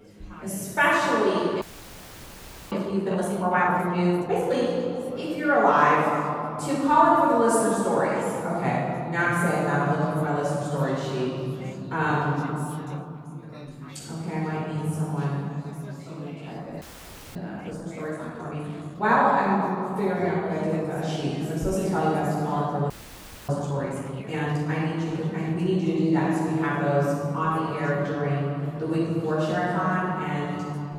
Especially if you've been listening for a while or if you're new, basically, if you're alive, to call in for the listener stories. Okay, now I'm saying that I'm looking for my listener stories sheet. Um, okay, I might need someone to type in the listener stories line for me. While I'm Figuring out what I did with that sheet because I'm supposed to tell you guys to call in for listener stories, and I need you, I, we need you to do that so we have those on the air during the week before Shareathon and